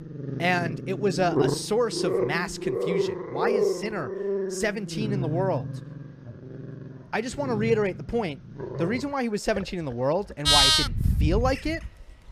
And it was a, a source of mass confusion. Why is Sinner 17 in the world? I just want to reiterate the point. The reason why he was 17 in the world and why it didn't feel like it